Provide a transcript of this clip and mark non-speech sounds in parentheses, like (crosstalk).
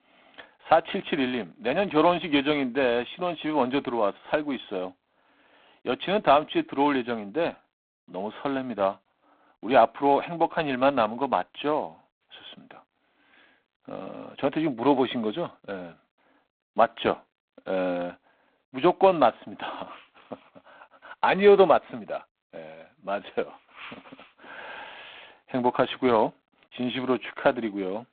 4771님 내년 결혼식 예정인데 신혼집에 먼저 들어와서 살고 있어요 여친은 다음 주에 들어올 예정인데 너무 설렙니다 우리 앞으로 행복한 일만 남은 거 맞죠? 좋습니다 어, 저한테 지금 물어보신 거죠? 네. 맞죠 에, 무조건 맞습니다 (laughs) 아니어도 맞습니다 예, 네, 맞아요. (laughs) 행복하시고요. 진심으로 축하드리고요.